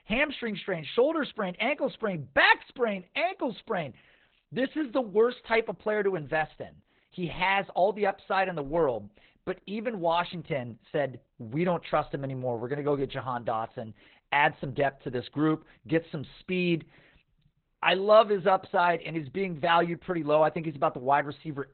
hamstring strain shoulder sprain ankle sprain back sprain ankle sprain this is the worst type of player to invest in he has all the upside in the world but even Washington said, we don't trust him anymore. We're going to go get Jahan Dotson, add some depth to this group, get some speed. I love his upside, and he's being valued pretty low. I think he's about the wide receiver